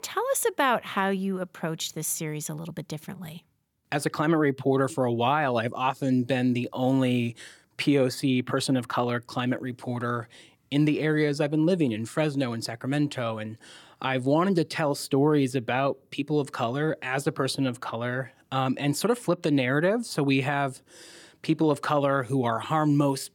Tell us about how you approach this series a little bit differently. As a climate reporter for a while, I've often been the only POC person of color climate reporter in the areas I've been living in, Fresno and Sacramento. And I've wanted to tell stories about people of color as a person of color um, and sort of flip the narrative. So we have People of color who are harmed most